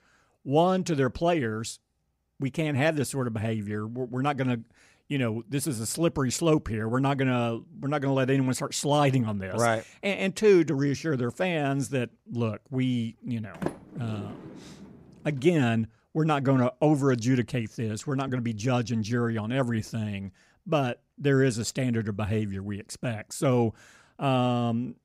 one to their players we can't have this sort of behavior we're, we're not going to you know this is a slippery slope here we're not going to we're not going to let anyone start sliding on this right and, and two to reassure their fans that look we you know uh, again, we're not going to over adjudicate this. We're not going to be judge and jury on everything, but there is a standard of behavior we expect. So, um,